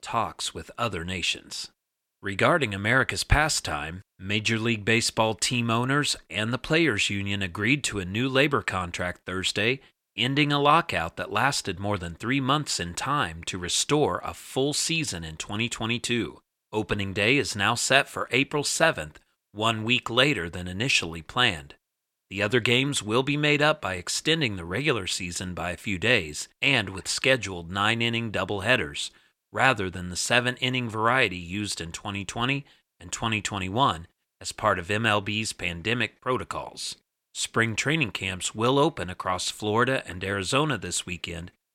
talks with other nations. Regarding America's pastime, Major League Baseball team owners and the players union agreed to a new labor contract Thursday. Ending a lockout that lasted more than three months in time to restore a full season in 2022. Opening day is now set for April 7th, one week later than initially planned. The other games will be made up by extending the regular season by a few days and with scheduled nine-inning doubleheaders, rather than the seven-inning variety used in 2020 and 2021 as part of MLB's pandemic protocols. Spring training camps will open across Florida and Arizona this weekend,